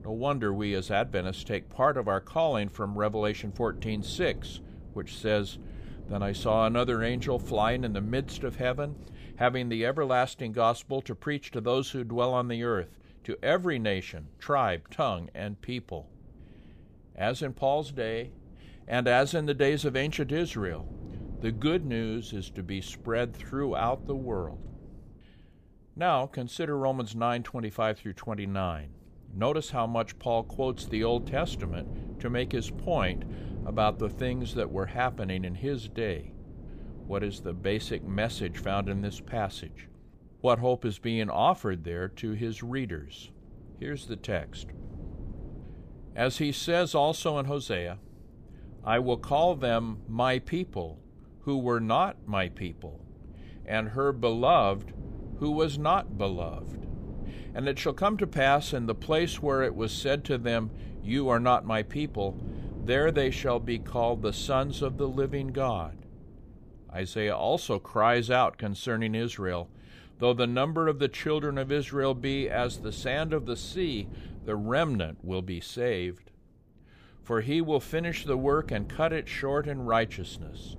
no wonder we as adventists take part of our calling from revelation 14:6 which says then i saw another angel flying in the midst of heaven having the everlasting gospel to preach to those who dwell on the earth to every nation tribe tongue and people as in paul's day and as in the days of ancient israel the good news is to be spread throughout the world now consider romans 9:25 through 29 notice how much paul quotes the old testament to make his point about the things that were happening in his day what is the basic message found in this passage what hope is being offered there to his readers here's the text as he says also in Hosea, I will call them my people, who were not my people, and her beloved, who was not beloved. And it shall come to pass in the place where it was said to them, You are not my people, there they shall be called the sons of the living God. Isaiah also cries out concerning Israel. Though the number of the children of Israel be as the sand of the sea, the remnant will be saved. For he will finish the work and cut it short in righteousness,